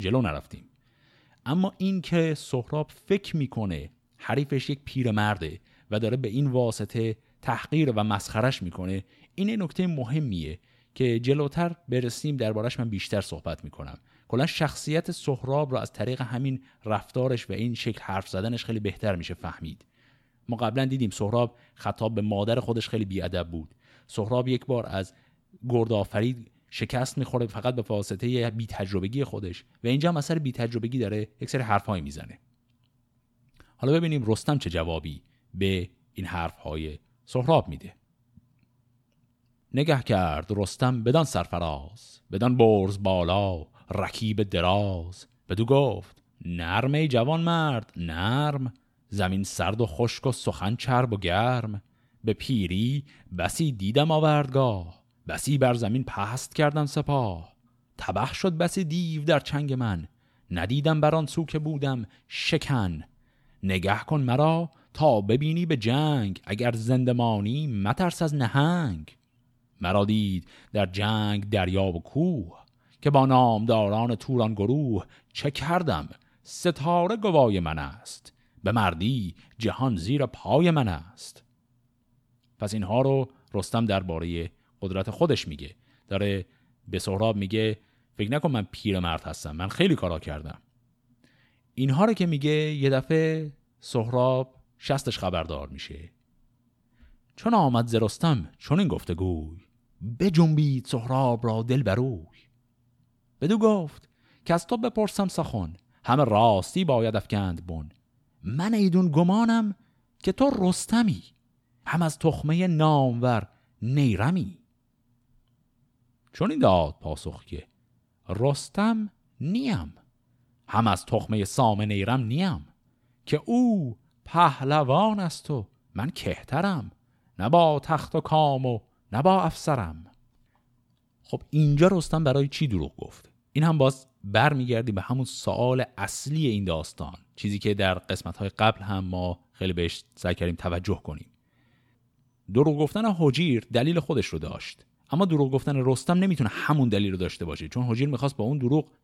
جلو نرفتیم اما این که سهراب فکر میکنه حریفش یک پیر مرده و داره به این واسطه تحقیر و مسخرش میکنه این نکته مهمیه که جلوتر برسیم دربارش من بیشتر صحبت میکنم کلا شخصیت سهراب را از طریق همین رفتارش و این شکل حرف زدنش خیلی بهتر میشه فهمید ما قبلا دیدیم سهراب خطاب به مادر خودش خیلی بیادب بود سهراب یک بار از گردآفرید شکست میخوره فقط به واسطه بیتجربگی خودش و اینجا هم اثر بیتجربگی داره یک سری حرفهایی میزنه حالا ببینیم رستم چه جوابی به این حرفهای سهراب میده نگه کرد رستم بدان سرفراز بدان برز بالا رکیب دراز بدو گفت نرم جوان مرد نرم زمین سرد و خشک و سخن چرب و گرم به پیری بسی دیدم آوردگاه بسی بر زمین پست کردم سپاه تبخ شد بسی دیو در چنگ من ندیدم بر آن سوک بودم شکن نگه کن مرا تا ببینی به جنگ اگر زندمانی مترس از نهنگ مرا دید در جنگ دریا و کوه که با نامداران توران گروه چه کردم ستاره گوای من است به مردی جهان زیر پای من است پس اینها رو رستم درباره قدرت خودش میگه داره به سهراب میگه فکر نکن من پیر مرد هستم من خیلی کارا کردم اینها رو که میگه یه دفعه سهراب شستش خبردار میشه چون آمد زرستم چون این گفته گوی به جنبید سهراب را دل بروی بدو گفت که از تو بپرسم سخن همه راستی باید افکند بون من ایدون گمانم که تو رستمی هم از تخمه نامور نیرمی چون این داد پاسخ که رستم نیم هم از تخمه سام نیرم نیم که او پهلوان است و من کهترم نه با تخت و کام و نه خب اینجا رستم برای چی دروغ گفت این هم باز برمیگردی به همون سوال اصلی این داستان چیزی که در قسمت های قبل هم ما خیلی بهش سعی کردیم توجه کنیم دروغ گفتن حجیر دلیل خودش رو داشت اما دروغ گفتن رستم نمیتونه همون دلیل رو داشته باشه چون حجیر میخواست با اون دروغ